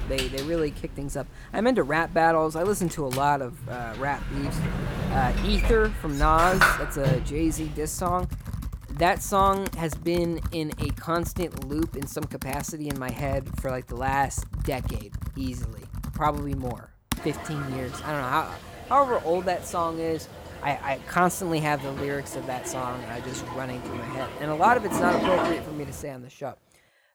they really kick things up. I'm into rap battles. I listen to a lot of uh, rap beefs uh Ether from Nas. That's a Jay Z diss song. That song has been in a constant loop in some capacity in my head for like the last decade, easily, probably more, fifteen years. I don't know. how However old that song is, I, I constantly have the lyrics of that song uh, just running through my head, and a lot of it's not appropriate for me to say on the show.